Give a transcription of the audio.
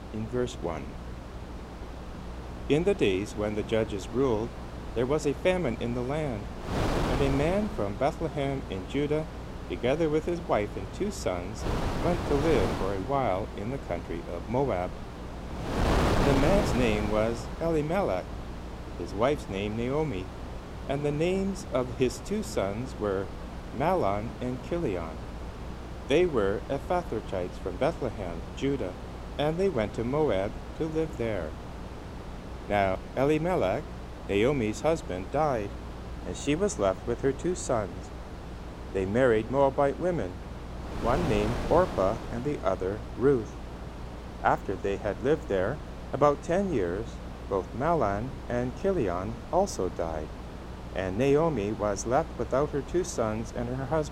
in verse 1. In the days when the judges ruled, there was a famine in the land, and a man from Bethlehem in Judah, together with his wife and two sons, went to live for a while in the country of Moab. The man's name was Elimelech. His wife's name Naomi and the names of his two sons were Malon and Kilion. They were Ephrathites from Bethlehem Judah and they went to Moab to live there. Now Elimelech Naomi's husband died and she was left with her two sons. They married Moabite women, one named Orpah and the other Ruth. After they had lived there about 10 years both Malan and Kilian also died, and Naomi was left without her two sons and her